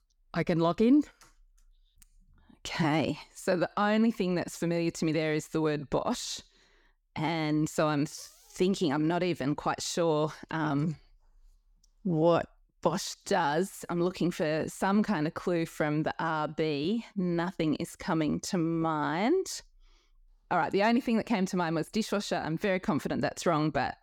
I can log in. Okay. So the only thing that's familiar to me there is the word Bosch. And so I'm thinking, I'm not even quite sure um, what. Bosch does. I'm looking for some kind of clue from the RB. Nothing is coming to mind. All right. The only thing that came to mind was dishwasher. I'm very confident that's wrong, but